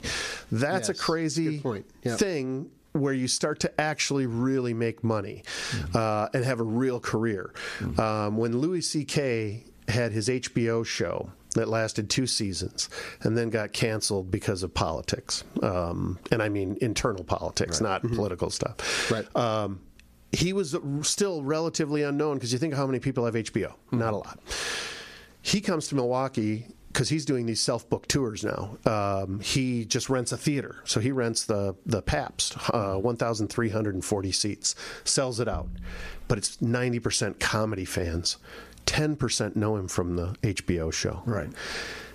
that's yes. a crazy point. Yep. thing where you start to actually really make money mm-hmm. uh, and have a real career mm-hmm. um, when louis c-k had his hbo show that lasted two seasons and then got canceled because of politics um, and i mean internal politics right. not mm-hmm. political stuff right um, he was still relatively unknown because you think how many people have hbo mm-hmm. not a lot he comes to milwaukee Cause he's doing these self booked tours now. Um, he just rents a theater, so he rents the the Paps, uh, one thousand three hundred and forty seats. Sells it out, but it's ninety percent comedy fans, ten percent know him from the HBO show. Right.